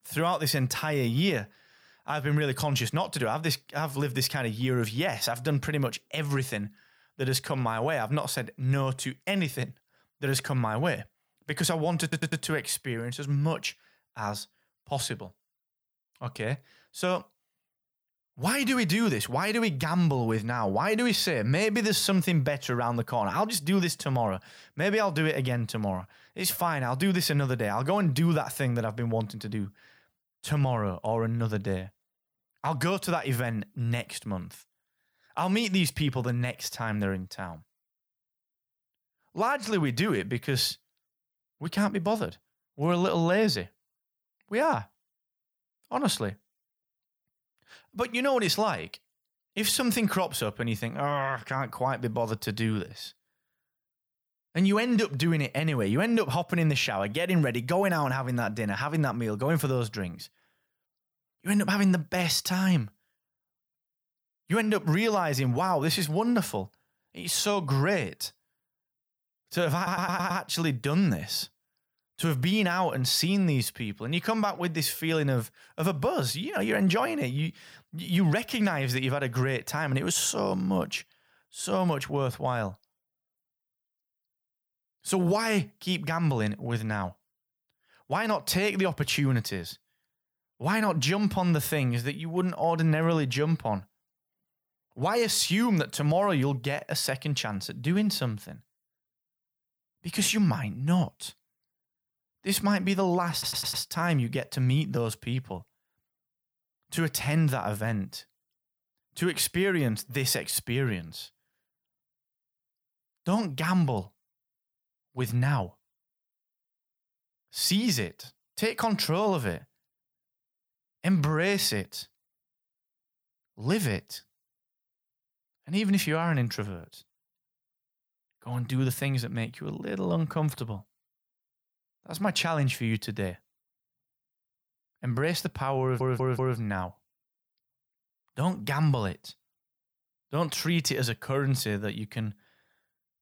throughout this entire year, I've been really conscious not to do. This, I've lived this kind of year of yes. I've done pretty much everything that has come my way, I've not said no to anything that has come my way. Because I wanted to experience as much as possible. Okay. So, why do we do this? Why do we gamble with now? Why do we say, maybe there's something better around the corner? I'll just do this tomorrow. Maybe I'll do it again tomorrow. It's fine. I'll do this another day. I'll go and do that thing that I've been wanting to do tomorrow or another day. I'll go to that event next month. I'll meet these people the next time they're in town. Largely, we do it because. We can't be bothered. We're a little lazy. We are, honestly. But you know what it's like? If something crops up and you think, oh, I can't quite be bothered to do this. And you end up doing it anyway. You end up hopping in the shower, getting ready, going out and having that dinner, having that meal, going for those drinks. You end up having the best time. You end up realizing, wow, this is wonderful. It's so great to have actually done this. To have been out and seen these people, and you come back with this feeling of, of a buzz. You know, you're enjoying it. You, you recognize that you've had a great time, and it was so much, so much worthwhile. So, why keep gambling with now? Why not take the opportunities? Why not jump on the things that you wouldn't ordinarily jump on? Why assume that tomorrow you'll get a second chance at doing something? Because you might not. This might be the last time you get to meet those people, to attend that event, to experience this experience. Don't gamble with now. Seize it, take control of it, embrace it, live it. And even if you are an introvert, go and do the things that make you a little uncomfortable. That's my challenge for you today. Embrace the power of now. Don't gamble it. Don't treat it as a currency that you can